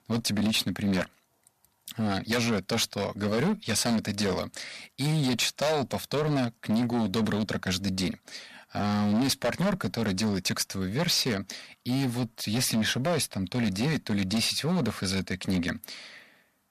вот тебе личный пример. Я же то, что говорю, я сам это делаю. И я читал повторно книгу «Доброе утро каждый день». У меня есть партнер, который делает текстовые версии. И вот, если не ошибаюсь, там то ли 9, то ли 10 выводов из этой книги.